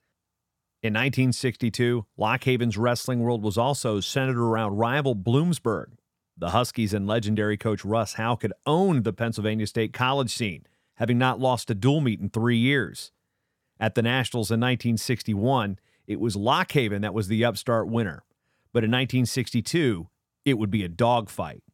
in 1962 lockhaven's wrestling world was also centered around rival bloomsburg the huskies and legendary coach russ howe could own the pennsylvania state college scene having not lost a dual meet in three years at the nationals in 1961 it was lockhaven that was the upstart winner but in 1962 it would be a dogfight